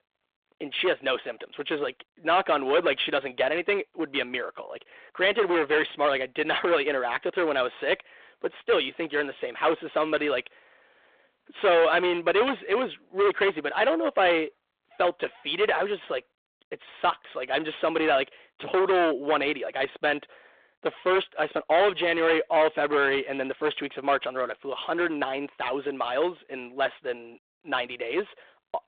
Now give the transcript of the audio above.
and she has no symptoms, which is like, knock on wood, like she doesn't get anything, would be a miracle. Like, granted, we were very smart. Like, I did not really interact with her when I was sick, but still, you think you're in the same house as somebody, like, so I mean, but it was it was really crazy. But I don't know if I. Felt defeated. I was just like, it sucks. Like, I'm just somebody that, like, total 180. Like, I spent the first, I spent all of January, all of February, and then the first two weeks of March on the road. I flew 109,000 miles in less than 90 days.